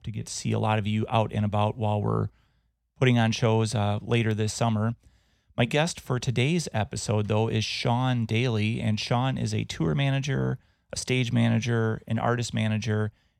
to get to see a lot of you out and about while we're putting on shows uh, later this summer. My guest for today's episode, though, is Sean Daly. And Sean is a tour manager, a stage manager, an artist manager.